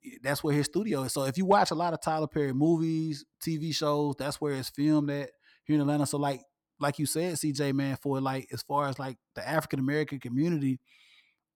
that's where his studio is. So, if you watch a lot of Tyler Perry movies, TV shows, that's where it's filmed at here in Atlanta. So, like, like you said, CJ, man, for like, as far as like the African American community,